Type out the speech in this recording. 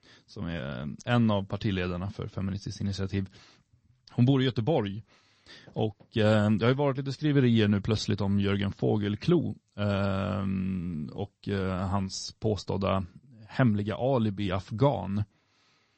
Som är en av partiledarna för Feministiskt initiativ. Hon bor i Göteborg. Och det har ju varit lite skriverier nu plötsligt om Jörgen Fogelklou. Och hans påstådda hemliga alibi afghan.